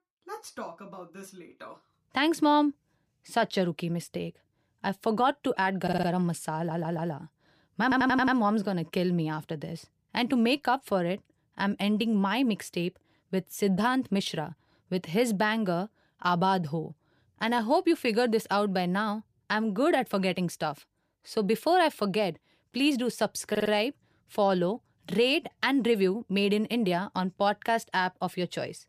Let's talk about this later thanks mom such a rookie mistake i forgot to add garam masala my mom's gonna kill me after this and to make up for it i'm ending my mixtape with siddhant mishra with his banger abadho and i hope you figured this out by now i'm good at forgetting stuff so before i forget please do subscribe follow rate and review made in india on podcast app of your choice